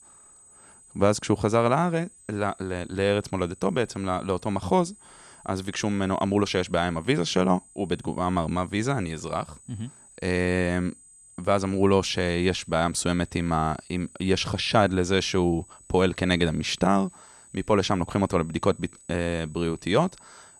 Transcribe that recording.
ואז כשהוא חזר לארץ, לה... לארץ מולדתו בעצם, לא... לאותו מחוז, אז ביקשו ממנו, אמרו לו שיש בעיה עם הוויזה שלו, הוא בתגובה אמר, מה ויזה? אני אזרח. Mm-hmm. ואז אמרו לו שיש בעיה מסוימת עם ה... עם... יש חשד לזה שהוא פועל כנגד המשטר. מפה לשם לוקחים אותו לבדיקות ב... אה, בריאותיות,